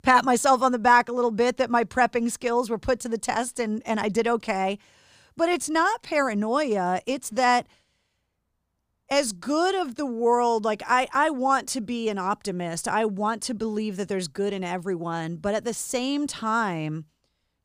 pat myself on the back a little bit that my prepping skills were put to the test and and I did okay. But it's not paranoia. It's that as good of the world, like i I want to be an optimist. I want to believe that there's good in everyone. But at the same time,